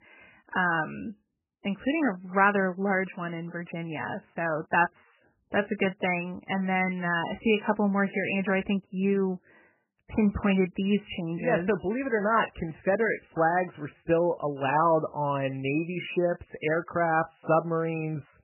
um, including a rather large one in Virginia. So that's, that's a good thing. And then uh, I see a couple more here. Andrew, I think you pinpointed these changes. Yeah, so believe it or not, Confederate flags were still allowed on navy ships, aircraft, submarines,